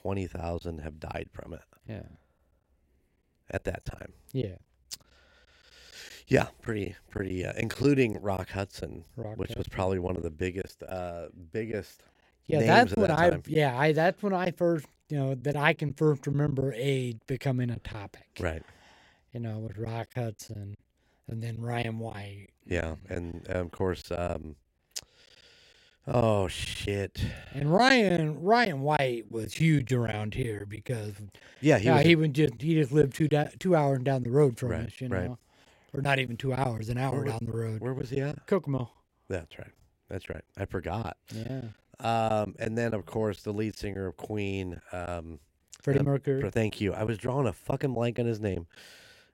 have died from it. Yeah. At that time. Yeah. Yeah, pretty, pretty, uh, including Rock Hudson, Rock which Hudson. was probably one of the biggest, uh, biggest. Yeah, names that's when that I, yeah, I that's when I first, you know, that I can first remember aid becoming a topic, right? You know, with Rock Hudson, and then Ryan White. Yeah, and, and of course, um, oh shit! And Ryan Ryan White was huge around here because yeah, he, now, was he a, would just he just lived two da- two hours down the road from right, us, you right. know. Or not even two hours, an hour was, down the road. Where was he at? Kokomo. That's right. That's right. I forgot. Yeah. Um, and then, of course, the lead singer of Queen, um, Freddie Mercury. Thank you. I was drawing a fucking blank on his name.